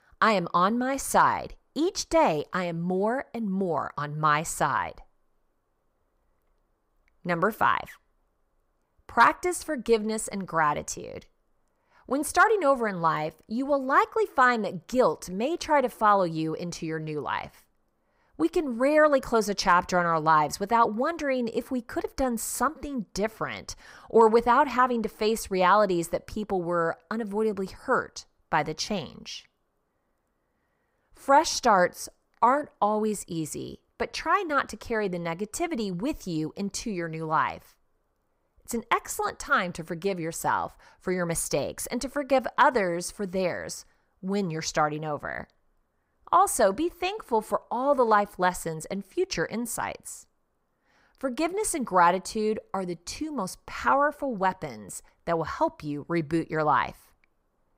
I am on my side. Each day, I am more and more on my side. Number five, practice forgiveness and gratitude. When starting over in life, you will likely find that guilt may try to follow you into your new life. We can rarely close a chapter in our lives without wondering if we could have done something different or without having to face realities that people were unavoidably hurt by the change. Fresh starts aren't always easy, but try not to carry the negativity with you into your new life. It's an excellent time to forgive yourself for your mistakes and to forgive others for theirs when you're starting over. Also, be thankful for all the life lessons and future insights. Forgiveness and gratitude are the two most powerful weapons that will help you reboot your life.